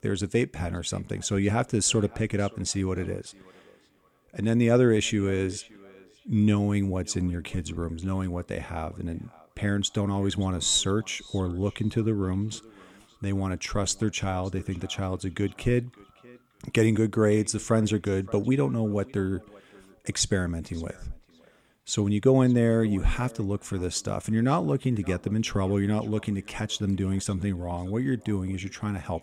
a vape pen or something. So you have to sort of pick it up and see what it is. And then the other issue is knowing what's in your kids' rooms, knowing what they have. And then parents don't always want to search or look into the rooms. They want to trust their child. They think the child's a good kid, getting good grades, the friends are good, but we don't know what they're experimenting with so when you go in there you have to look for this stuff and you're not looking to get them in trouble you're not looking to catch them doing something wrong what you're doing is you're trying to